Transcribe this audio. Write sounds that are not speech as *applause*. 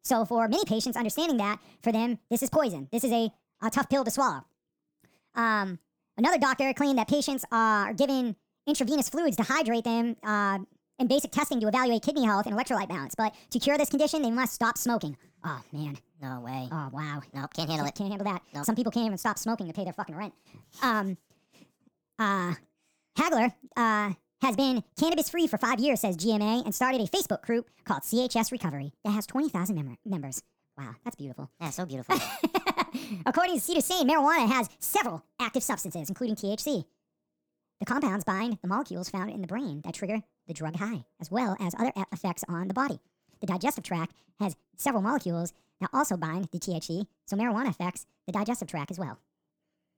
So for many patients understanding that, for them, this is poison. This is a, a tough pill to swallow. Um, another doctor claimed that patients are given intravenous fluids to hydrate them and uh, basic testing to evaluate kidney health and electrolyte balance. But to cure this condition, they must stop smoking. Oh man. No way. Oh wow. No, nope, can't handle can't, it. Can't handle that. Nope. Some people can't even stop smoking to pay their fucking rent. Um uh Hagler uh, has been cannabis-free for 5 years says GMA and started a Facebook group called CHS Recovery that has 20,000 member- members. Wow, that's beautiful. Yeah, so beautiful. *laughs* According to Cedar Sain, marijuana has several Active substances, including THC. The compounds bind the molecules found in the brain that trigger the drug high, as well as other effects on the body. The digestive tract has several molecules that also bind the THC. So, marijuana affects the digestive tract as well.